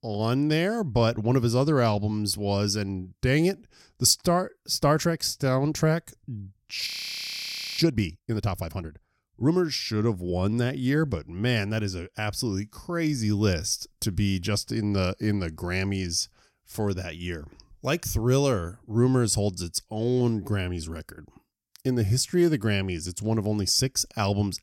on there, but one of his other albums was. And dang it, the Star, Star Trek soundtrack should be in the top 500. Rumors should have won that year, but man, that is an absolutely crazy list to be just in the, in the Grammys for that year. Like Thriller, Rumors holds its own Grammys record. In the history of the Grammys, it's one of only six albums